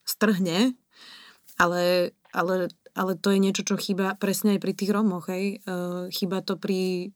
strhne, ale ale ale to je niečo, čo chýba presne aj pri tých Rómoch. Hej. Chýba to pri